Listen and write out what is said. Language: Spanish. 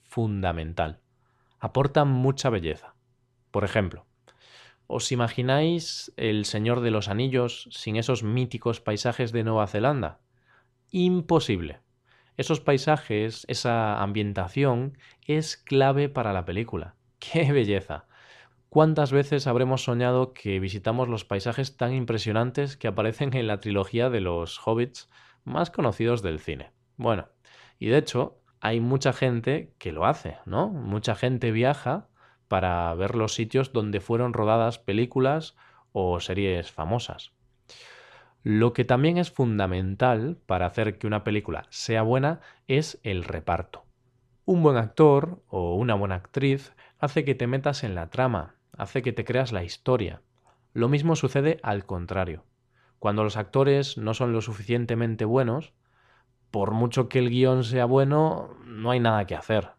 fundamental. Aportan mucha belleza. Por ejemplo, ¿Os imagináis el Señor de los Anillos sin esos míticos paisajes de Nueva Zelanda? Imposible. Esos paisajes, esa ambientación, es clave para la película. ¡Qué belleza! ¿Cuántas veces habremos soñado que visitamos los paisajes tan impresionantes que aparecen en la trilogía de los hobbits más conocidos del cine? Bueno, y de hecho, hay mucha gente que lo hace, ¿no? Mucha gente viaja para ver los sitios donde fueron rodadas películas o series famosas. Lo que también es fundamental para hacer que una película sea buena es el reparto. Un buen actor o una buena actriz hace que te metas en la trama, hace que te creas la historia. Lo mismo sucede al contrario. Cuando los actores no son lo suficientemente buenos, por mucho que el guión sea bueno, no hay nada que hacer.